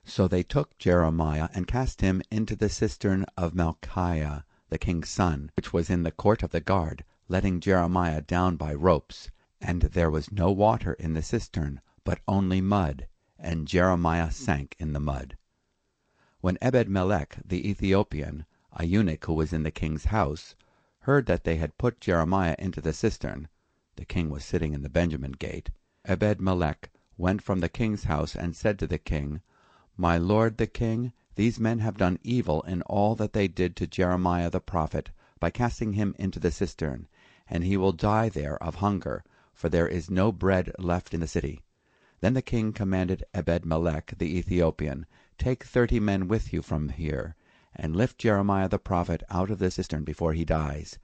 So they took Jeremiah and cast him into the cistern of Malchiah, the king's son, which was in the court of the guard, letting Jeremiah down by ropes. And there was no water in the cistern, but only mud, and Jeremiah sank in the mud. When Ebed-Melech, the Ethiopian, a eunuch who was in the king's house, heard that they had put Jeremiah into the cistern, the king was sitting in the Benjamin gate, Ebed-Melech went from the king's house and said to the king, my lord the king these men have done evil in all that they did to Jeremiah the prophet by casting him into the cistern and he will die there of hunger for there is no bread left in the city then the king commanded Ebed-melech the Ethiopian take 30 men with you from here and lift Jeremiah the prophet out of the cistern before he dies